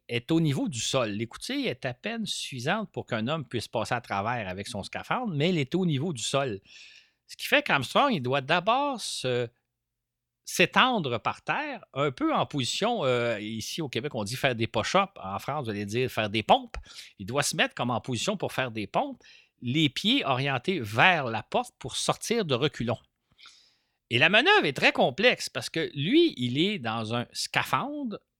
est au niveau du sol. L'écoutille est à peine suffisante pour qu'un homme puisse passer à travers avec son scaphandre, mais elle est au niveau du sol. Ce qui fait qu'Armstrong, il doit d'abord se, s'étendre par terre, un peu en position, euh, ici au Québec, on dit faire des push en France, vous allez dire faire des pompes. Il doit se mettre comme en position pour faire des pompes, les pieds orientés vers la porte pour sortir de reculons. Et la manœuvre est très complexe, parce que lui, il est dans un scaphandre,